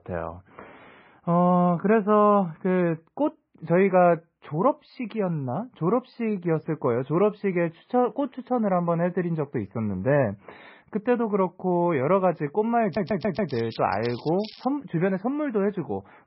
어, 그래서 그 꽃, 저희가 졸업식이었나? 졸업식이었을 거예요. 졸업식에 추천, 꽃 추천을 한번 해드린 적도 있었는데, 그때도 그렇고, 여러 가지 꽃말들 또 알고, 선, 주변에 선물도 해주고,